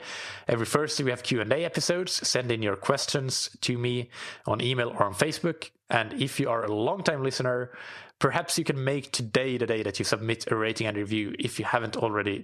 every thursday we have q&a episodes send in your questions to me on email or on facebook and if you are a long time listener perhaps you can make today the day that you submit a rating and review if you haven't already